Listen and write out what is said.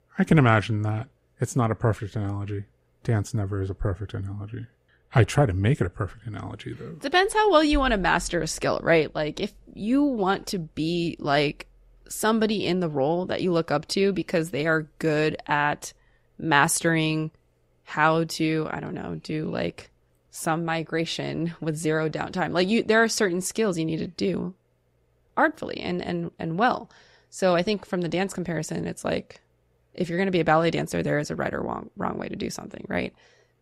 I can imagine that it's not a perfect analogy. Dance never is a perfect analogy i try to make it a perfect analogy though it depends how well you want to master a skill right like if you want to be like somebody in the role that you look up to because they are good at mastering how to i don't know do like some migration with zero downtime like you there are certain skills you need to do artfully and and, and well so i think from the dance comparison it's like if you're going to be a ballet dancer there is a right or wrong wrong way to do something right